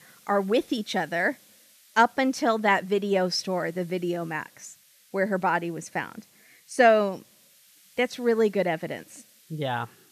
are with each other up until that video store, the Video Max, where her body was found. So that's really good evidence. Yeah.